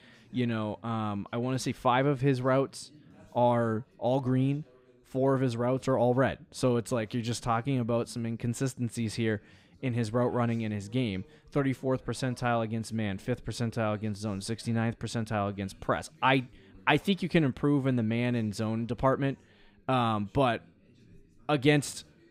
you know um, i want to say 5 of his routes are all green 4 of his routes are all red so it's like you're just talking about some inconsistencies here in his route running in his game, 34th percentile against man, 5th percentile against zone, 69th percentile against press. I I think you can improve in the man and zone department, Um, but against